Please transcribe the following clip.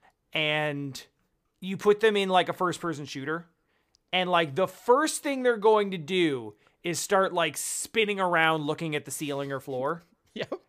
and you put them in like a first person shooter and like the first thing they're going to do is start like spinning around looking at the ceiling or floor. Yep.